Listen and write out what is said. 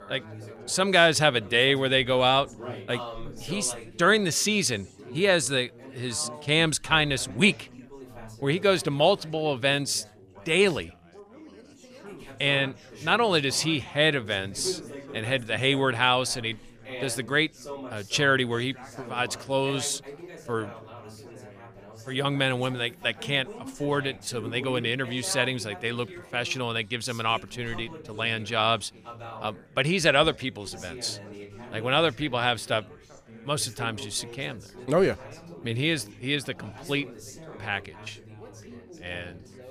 like some guys have a day where they go out. Like he's during the season, he has the his Cam's kindness week, where he goes to multiple events daily. And not only does he head events and head to the Hayward House, and he does the great. A charity where he provides clothes for for young men and women that, that can't afford it. So when they go into interview settings, like they look professional and that gives them an opportunity to land jobs. Uh, but he's at other people's events. Like when other people have stuff, most of the times you see Cam there. Oh yeah. I mean he is he is the complete package. And